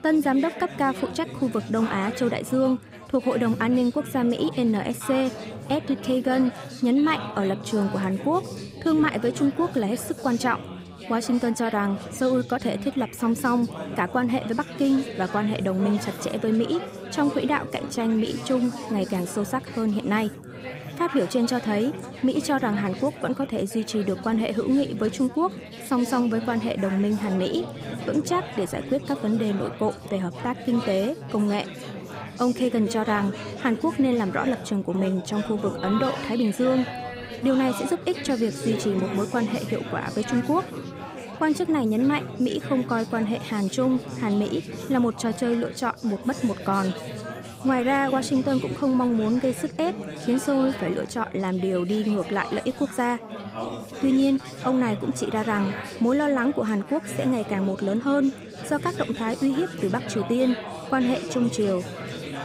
Tân giám đốc cấp cao phụ trách khu vực Đông Á châu Đại Dương, thuộc Hội đồng An ninh Quốc gia Mỹ NSC, Ed Kagan, nhấn mạnh ở lập trường của Hàn Quốc, thương mại với Trung Quốc là hết sức quan trọng. Washington cho rằng Seoul có thể thiết lập song song cả quan hệ với Bắc Kinh và quan hệ đồng minh chặt chẽ với Mỹ trong quỹ đạo cạnh tranh Mỹ Trung ngày càng sâu sắc hơn hiện nay. Phát biểu trên cho thấy, Mỹ cho rằng Hàn Quốc vẫn có thể duy trì được quan hệ hữu nghị với Trung Quốc song song với quan hệ đồng minh Hàn-Mỹ, vững chắc để giải quyết các vấn đề nội cộng về hợp tác kinh tế, công nghệ. Ông Kagan cho rằng Hàn Quốc nên làm rõ lập trường của mình trong khu vực Ấn Độ Thái Bình Dương. Điều này sẽ giúp ích cho việc duy trì một mối quan hệ hiệu quả với Trung Quốc. Quan chức này nhấn mạnh, Mỹ không coi quan hệ Hàn-Trung, Hàn-Mỹ là một trò chơi lựa chọn một mất một còn. Ngoài ra, Washington cũng không mong muốn gây sức ép khiến Seoul phải lựa chọn làm điều đi ngược lại lợi ích quốc gia. Tuy nhiên, ông này cũng chỉ ra rằng mối lo lắng của Hàn Quốc sẽ ngày càng một lớn hơn do các động thái uy hiếp từ Bắc Triều Tiên, quan hệ trung triều.